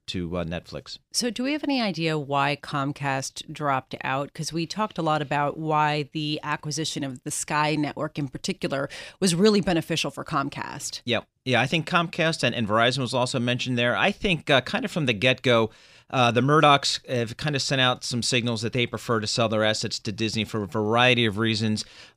to uh, Netflix. So do we have any idea why Comcast? Dropped out because we talked a lot about why the acquisition of the Sky Network in particular was really beneficial for Comcast. Yeah. Yeah. I think Comcast and and Verizon was also mentioned there. I think, uh, kind of from the get go, uh, the Murdochs have kind of sent out some signals that they prefer to sell their assets to Disney for a variety of reasons